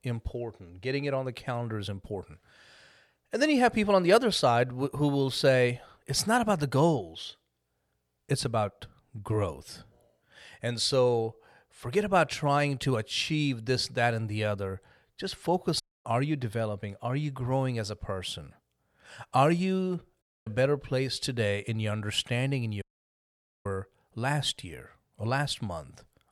important, getting it on the calendar is important. And then you have people on the other side w- who will say, it's not about the goals, it's about growth. And so forget about trying to achieve this, that, and the other. Just focus are you developing? Are you growing as a person? are you a better place today in your understanding and your were last year or last month